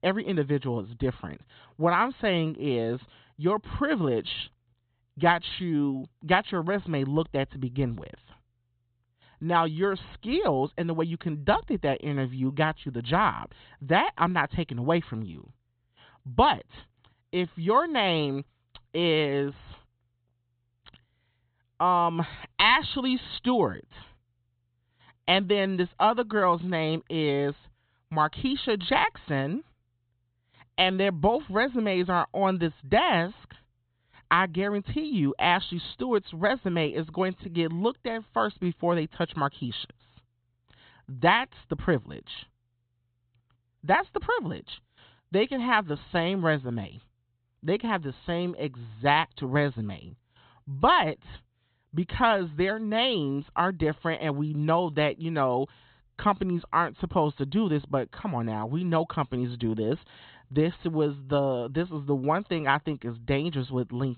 Every individual is different. What I'm saying is your privilege got you got your resume looked at to begin with. Now, your skills and the way you conducted that interview got you the job. That I'm not taking away from you. But if your name is. Um, Ashley Stewart, and then this other girl's name is Marquisha Jackson, and their both resumes are on this desk. I guarantee you, Ashley Stewart's resume is going to get looked at first before they touch Markeisha's. That's the privilege. That's the privilege. They can have the same resume. They can have the same exact resume, but because their names are different and we know that you know companies aren't supposed to do this but come on now we know companies do this this was the this is the one thing i think is dangerous with